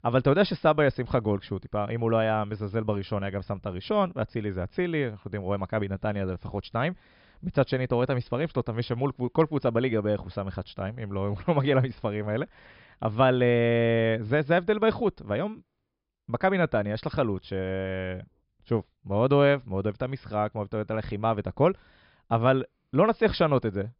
אבל אתה יודע שסבא ישים לך גול כשהוא טיפה, אם הוא לא היה מזלזל בראשון, היה גם שם את הראשון, והצילי זה הצילי, אנחנו יודעים, הוא רואה מכבי נתניה זה לפחות שניים. מצד שני, אתה רואה את המספרים שלו, אתה מבין שמול כל קבוצה בליגה בערך הוא שם אחד-שתיים, אם, לא, אם הוא לא מגיע למספרים האלה. אבל אה, זה, זה ההבדל באיכות. והיום, מכבי נתניה, יש לה חלוץ ש... שוב, מאוד אוהב, מאוד אוהב את המשחק, מאוד אוהב את הלחימה ואת הכל, אבל לא נצליח לשנות את זה